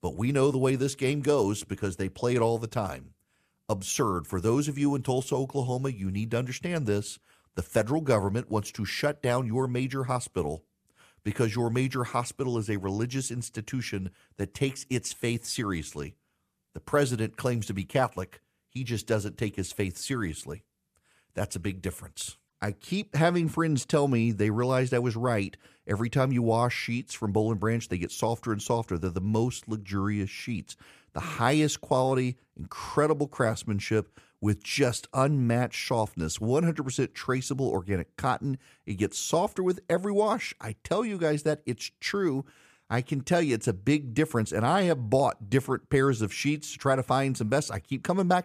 But we know the way this game goes because they play it all the time. Absurd. For those of you in Tulsa, Oklahoma, you need to understand this. The federal government wants to shut down your major hospital because your major hospital is a religious institution that takes its faith seriously. The president claims to be Catholic, he just doesn't take his faith seriously. That's a big difference. I keep having friends tell me they realized I was right. Every time you wash sheets from Bowling Branch, they get softer and softer. They're the most luxurious sheets. The highest quality, incredible craftsmanship with just unmatched softness. 100% traceable organic cotton. It gets softer with every wash. I tell you guys that it's true. I can tell you it's a big difference, and I have bought different pairs of sheets to try to find some best. I keep coming back